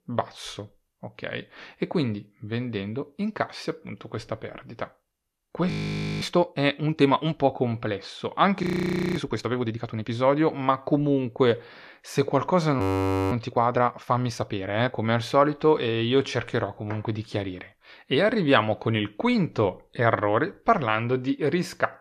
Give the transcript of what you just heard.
basso, ok. E quindi vendendo, incassi appunto questa perdita. Questo è un tema un po' complesso, anche su questo avevo dedicato un episodio, ma comunque se qualcosa non ti quadra, fammi sapere, eh? come al solito, e eh, io cercherò comunque di chiarire. E arriviamo con il quinto errore parlando di